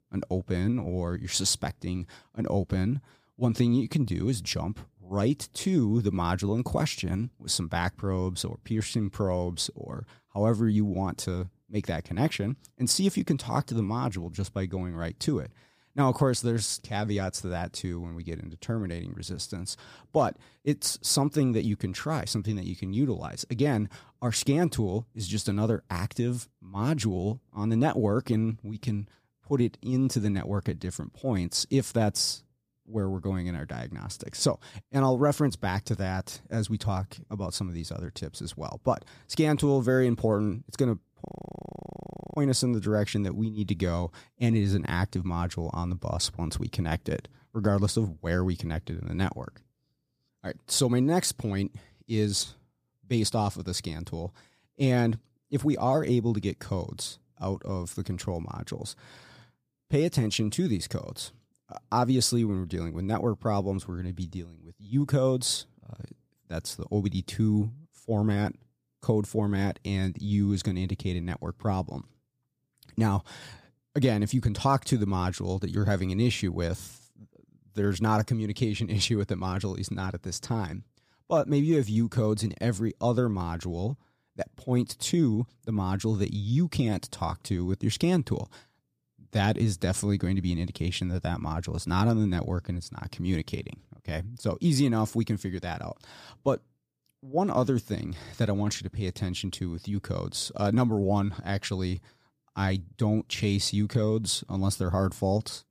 an open or you're suspecting an open, one thing you can do is jump right to the module in question with some back probes or piercing probes or however you want to make that connection and see if you can talk to the module just by going right to it. Now, of course, there's caveats to that too when we get into terminating resistance, but it's something that you can try, something that you can utilize. Again, our scan tool is just another active module on the network, and we can put it into the network at different points if that's where we're going in our diagnostics. So, and I'll reference back to that as we talk about some of these other tips as well. But scan tool, very important. It's going to point us in the direction that we need to go and it is an active module on the bus once we connect it regardless of where we connect it in the network. All right, so my next point is based off of the scan tool and if we are able to get codes out of the control modules, pay attention to these codes. Obviously when we're dealing with network problems we're going to be dealing with U codes. Uh, that's the OBD2 format code format and U is going to indicate a network problem. Now, again, if you can talk to the module that you're having an issue with, there's not a communication issue with the module. Is not at this time, but maybe you have U codes in every other module that point to the module that you can't talk to with your scan tool. That is definitely going to be an indication that that module is not on the network and it's not communicating. Okay, so easy enough, we can figure that out. But one other thing that I want you to pay attention to with U codes, uh, number one, actually i don't chase u-codes unless they're hard faults